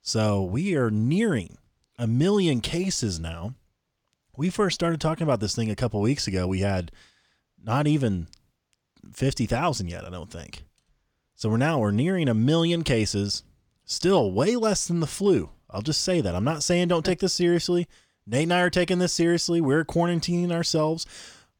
So we are nearing a million cases now. We first started talking about this thing a couple of weeks ago. We had not even fifty thousand yet, I don't think. So we're now we're nearing a million cases. Still, way less than the flu. I'll just say that. I'm not saying don't take this seriously. Nate and I are taking this seriously. We're quarantining ourselves.